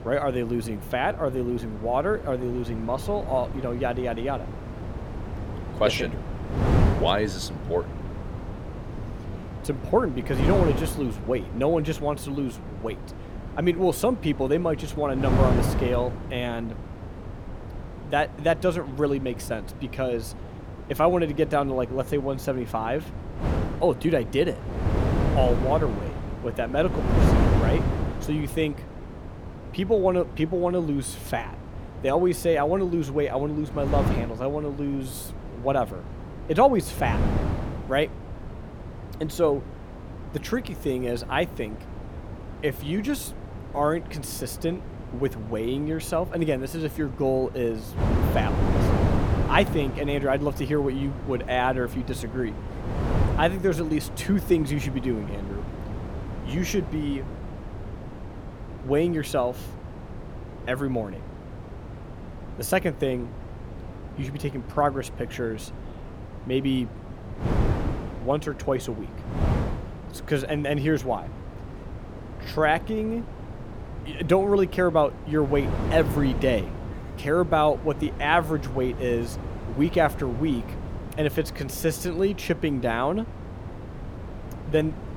right are they losing fat are they losing water are they losing muscle all you know yada yada yada question why is this important it's important because you don't want to just lose weight no one just wants to lose weight i mean well some people they might just want a number on the scale and that that doesn't really make sense because if i wanted to get down to like let's say 175 oh dude i did it all water weight with that medical procedure, right? So you think people want to people want to lose fat. They always say I want to lose weight, I want to lose my love handles, I want to lose whatever. It's always fat, right? And so the tricky thing is I think if you just aren't consistent with weighing yourself, and again, this is if your goal is fat loss. I think and Andrew, I'd love to hear what you would add or if you disagree. I think there's at least two things you should be doing, Andrew. You should be weighing yourself every morning. The second thing, you should be taking progress pictures, maybe once or twice a week. Because and and here's why: tracking. Don't really care about your weight every day. Care about what the average weight is week after week, and if it's consistently chipping down, then